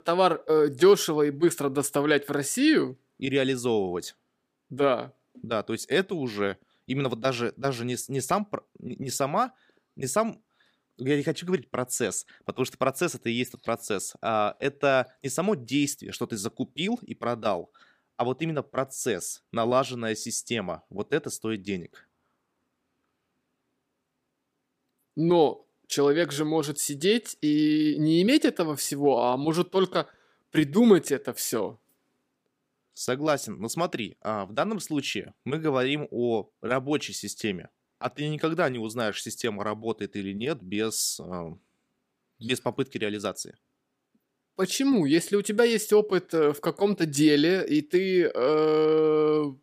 товар э, дешево и быстро доставлять в Россию и реализовывать. Да. Да, то есть это уже именно вот даже, даже не, не, сам, не сама, не сам, я не хочу говорить процесс, потому что процесс это и есть этот процесс, а это не само действие, что ты закупил и продал. А вот именно процесс, налаженная система, вот это стоит денег. Но человек же может сидеть и не иметь этого всего, а может только придумать это все. Согласен. Но смотри, в данном случае мы говорим о рабочей системе. А ты никогда не узнаешь, система работает или нет без, без попытки реализации. Почему? Если у тебя есть опыт в каком-то деле, и ты